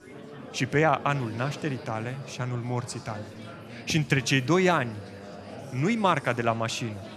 și pe ea anul nașterii tale și anul morții tale. Și între cei doi ani, nu-i marca de la mașină,